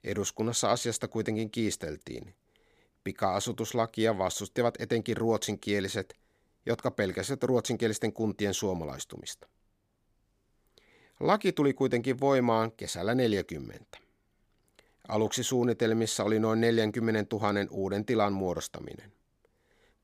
Eduskunnassa asiasta kuitenkin kiisteltiin. Pika-asutuslakia vastustivat etenkin ruotsinkieliset, jotka pelkäsivät ruotsinkielisten kuntien suomalaistumista. Laki tuli kuitenkin voimaan kesällä 40. Aluksi suunnitelmissa oli noin 40 000 uuden tilan muodostaminen.